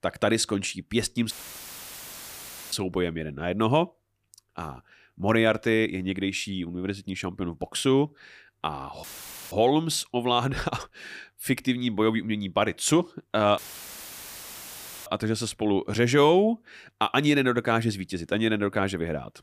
tak tady skončí pěstním soubojem jeden na jednoho. A Moriarty je někdejší univerzitní šampion v boxu a Holmes ovládá fiktivní bojový umění Baricu a, takže se spolu řežou a ani jeden nedokáže zvítězit, ani jeden nedokáže vyhrát.